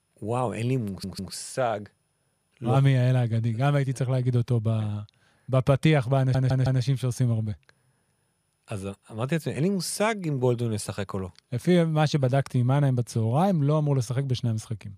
וואו, אין לי מושג. רמי, אלה אגדי, גם הייתי צריך להגיד אותו בפתיח, באנשים שעושים הרבה. אז אמרתי לעצמי, אין לי מושג אם בולדווין ישחק או לא. לפי מה שבדקתי עם מנה הם בצהריים, לא אמור לשחק בשני המשחקים.